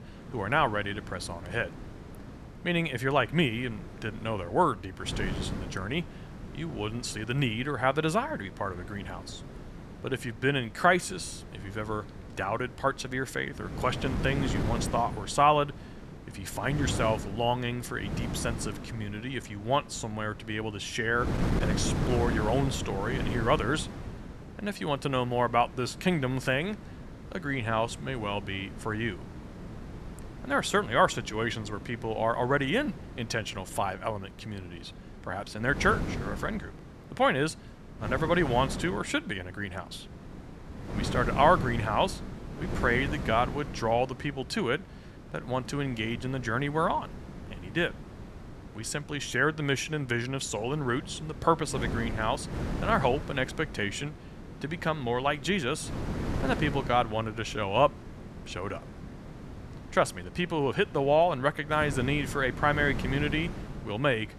who are now ready to press on ahead. Meaning, if you're like me and didn't know there were deeper stages in the journey, you wouldn't see the need or have the desire to be part of a greenhouse. But if you've been in crisis, if you've ever doubted parts of your faith or questioned things you once thought were solid. If you find yourself longing for a deep sense of community, if you want somewhere to be able to share and explore your own story and hear others, and if you want to know more about this kingdom thing, a greenhouse may well be for you. And there certainly are situations where people are already in intentional five element communities, perhaps in their church or a friend group. The point is, not everybody wants to or should be in a greenhouse. When we started our greenhouse, we prayed that God would draw the people to it that want to engage in the journey we're on and he did we simply shared the mission and vision of soul and roots and the purpose of a greenhouse and our hope and expectation to become more like jesus and the people god wanted to show up showed up trust me the people who have hit the wall and recognize the need for a primary community will make